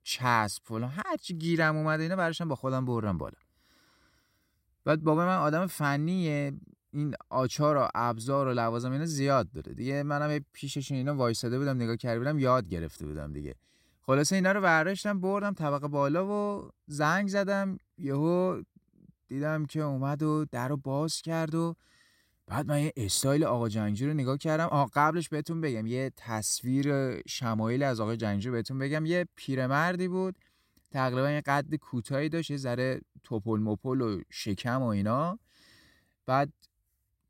چسب فلان هرچی گیرم اومد اینا برداشتم با خودم بردم بالا بعد بابا من آدم فنیه این آچار و ابزار و لوازم اینا زیاد داره دیگه منم پیشش اینا داده بودم نگاه کردم بودم یاد گرفته بودم دیگه خلاصه اینا رو برداشتم بردم طبقه بالا و زنگ زدم یهو دیدم که اومد و درو رو باز کرد و بعد من یه استایل آقا جنجی رو نگاه کردم قبلش بهتون بگم یه تصویر شمایل از آقا جنجی بهتون بگم یه پیرمردی بود تقریبا یه قد کوتاهی داشت یه ذره توپل و شکم و اینا بعد